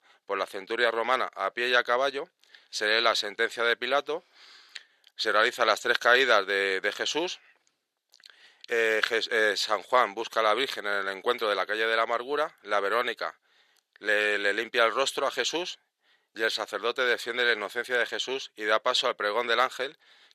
por la centuria romana a pie y a caballo, se lee la sentencia de Pilato, se realiza las tres caídas de, de Jesús. Eh, je, eh, San Juan busca a la Virgen en el encuentro de la calle de la amargura. La Verónica le, le limpia el rostro a Jesús. Y el sacerdote defiende la inocencia de Jesús y da paso al pregón del ángel